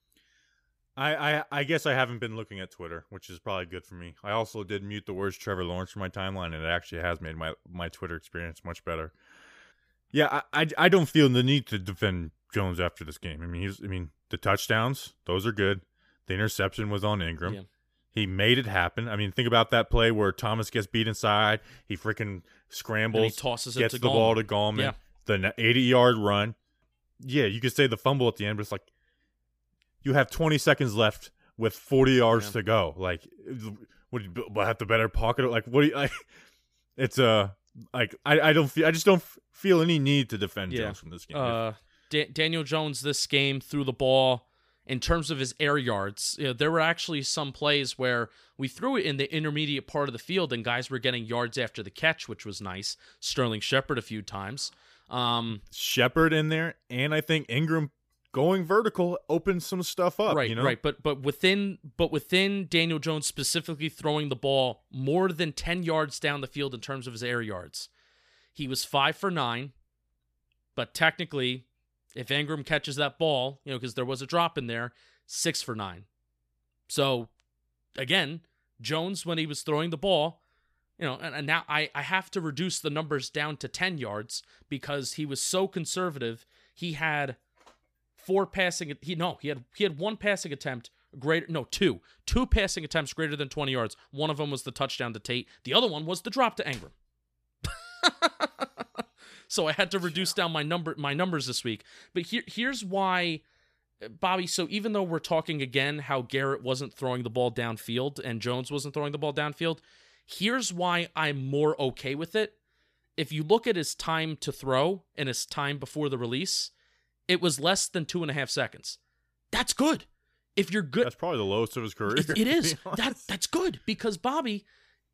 I I, I guess I haven't been looking at Twitter, which is probably good for me. I also did mute the words Trevor Lawrence from my timeline, and it actually has made my my Twitter experience much better. Yeah, I I, I don't feel the need to defend. Jones after this game I mean he's I mean the touchdowns those are good the interception was on Ingram yeah. he made it happen I mean think about that play where Thomas gets beat inside he freaking scrambles he tosses gets it to the Gallman. ball to Gallman yeah. the 80yard run yeah you could say the fumble at the end but it's like you have 20 seconds left with 40 yards yeah. to go like would you have the better pocket it? like what do you, like it's uh like I I don't feel I just don't feel any need to defend Jones yeah. from this game uh Daniel Jones this game threw the ball in terms of his air yards. You know, there were actually some plays where we threw it in the intermediate part of the field, and guys were getting yards after the catch, which was nice. Sterling Shepard a few times, um, Shepard in there, and I think Ingram going vertical opened some stuff up. Right, you know? right. But but within but within Daniel Jones specifically throwing the ball more than ten yards down the field in terms of his air yards, he was five for nine, but technically. If Angram catches that ball, you know, because there was a drop in there, six for nine. So again, Jones, when he was throwing the ball, you know, and, and now I, I have to reduce the numbers down to 10 yards because he was so conservative. He had four passing he no, he had he had one passing attempt greater no, two. Two passing attempts greater than twenty yards. One of them was the touchdown to Tate. The other one was the drop to Ingram. So I had to reduce yeah. down my number my numbers this week. But here here's why Bobby, so even though we're talking again how Garrett wasn't throwing the ball downfield and Jones wasn't throwing the ball downfield, here's why I'm more okay with it. If you look at his time to throw and his time before the release, it was less than two and a half seconds. That's good. If you're good That's probably the lowest of his career. It, it is that that's good. Because Bobby,